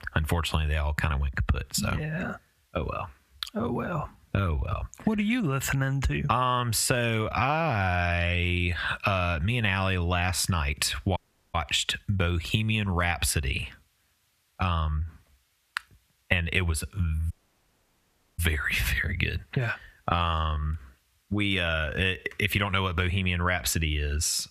Unfortunately, they all kind of went kaput. So yeah. oh well. Oh well. Oh well. What are you listening to? Um, so I uh me and Allie last night watched Bohemian Rhapsody. Um and it was very, very good. Yeah. Um, we, uh, it, if you don't know what Bohemian Rhapsody is,